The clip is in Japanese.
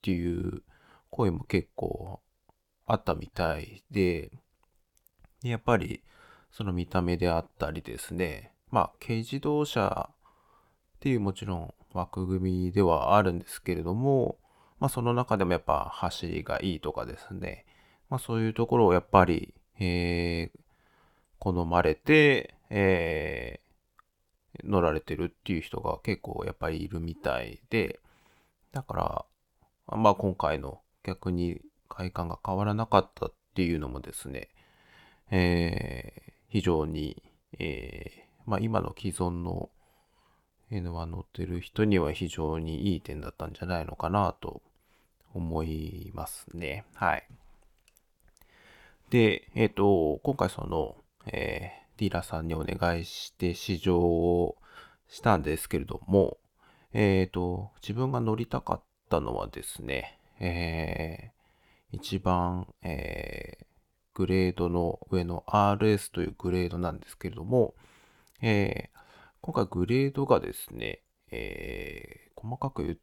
ていう声も結構あったみたいで、やっぱりその見た目であったりですねまあ軽自動車っていうもちろん枠組みではあるんですけれどもまあその中でもやっぱ走りがいいとかですねまあそういうところをやっぱり好まれて乗られてるっていう人が結構やっぱりいるみたいでだからまあ今回の逆に快感が変わらなかったっていうのもですねえー、非常に、えー、まあ今の既存の N は乗ってる人には非常にいい点だったんじゃないのかなと思いますね。はい。で、えっ、ー、と、今回その、えー、ディーラーさんにお願いして試乗をしたんですけれども、えっ、ー、と、自分が乗りたかったのはですね、えー、一番、えーグレードの上の RS というグレードなんですけれども、今回グレードがですね、細かく言う